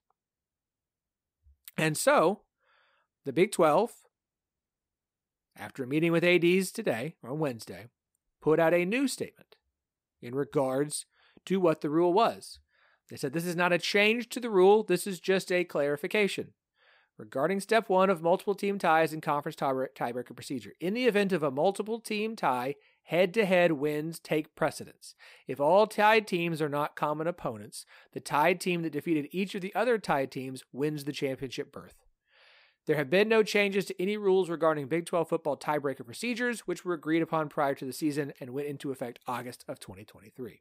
And so, the Big 12 after a meeting with ADs today on Wednesday, put out a new statement in regards to what the rule was. They said this is not a change to the rule, this is just a clarification regarding step 1 of multiple team ties in conference tie- tiebreaker procedure. In the event of a multiple team tie, Head to head wins take precedence. If all tied teams are not common opponents, the tied team that defeated each of the other tied teams wins the championship berth. There have been no changes to any rules regarding Big 12 football tiebreaker procedures, which were agreed upon prior to the season and went into effect August of